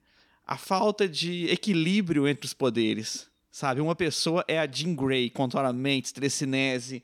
a falta de equilíbrio entre os poderes sabe uma pessoa é a Jean Grey controleamento esterecinese